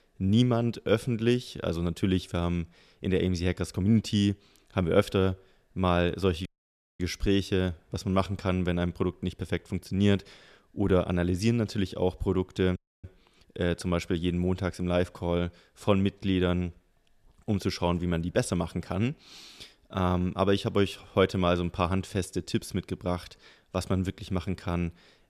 niemand öffentlich, also natürlich, wir haben in der AMC Hackers Community haben wir öfter mal solche Gespräche, was man machen kann, wenn ein Produkt nicht perfekt funktioniert oder analysieren natürlich auch Produkte, äh, zum Beispiel jeden Montags im Live-Call von Mitgliedern um zu schauen, wie man die besser machen kann. Ähm, aber ich habe euch heute mal so ein paar handfeste Tipps mitgebracht, was man wirklich machen kann,